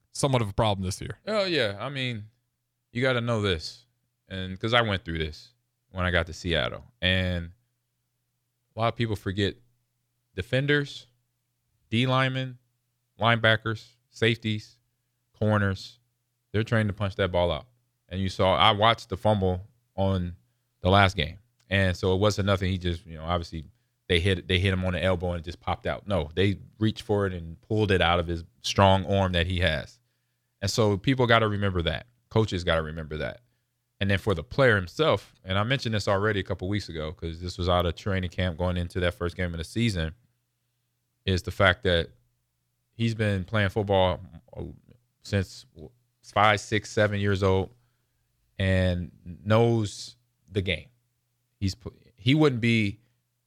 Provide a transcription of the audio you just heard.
somewhat of a problem this year. Oh yeah. I mean, you gotta know this. And because I went through this when I got to Seattle. And a lot of people forget defenders, D-linemen, linebackers, safeties, corners. They're trained to punch that ball out. And you saw I watched the fumble on the last game. And so it wasn't nothing he just, you know, obviously. They hit. They hit him on the elbow and it just popped out. No, they reached for it and pulled it out of his strong arm that he has. And so people got to remember that. Coaches got to remember that. And then for the player himself, and I mentioned this already a couple weeks ago because this was out of training camp going into that first game of the season, is the fact that he's been playing football since five, six, seven years old, and knows the game. He's he wouldn't be.